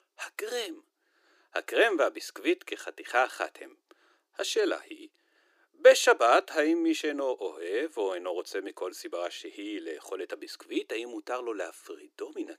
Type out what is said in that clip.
הקרם. הקרם והביסקוויט כחתיכה אחת הם. השאלה היא... בשבת, האם מי שאינו אוהב, או אינו רוצה מכל סיבה שהיא לאכול את הביסקוויט, האם מותר לו להפרידו מן